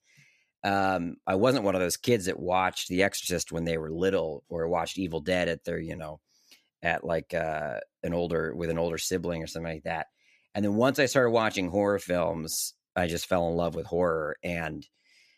um i wasn't one of those kids that watched the exorcist when they were little or watched evil dead at their you know at like uh an older with an older sibling or something like that and then once i started watching horror films i just fell in love with horror and